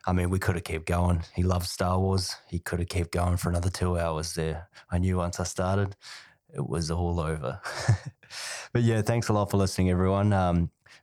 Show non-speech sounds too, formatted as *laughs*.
I mean, we could have kept going. He loves Star Wars. He could have kept going for another two hours there. I knew once I started, it was all over. *laughs* but yeah, thanks a lot for listening, everyone. Um,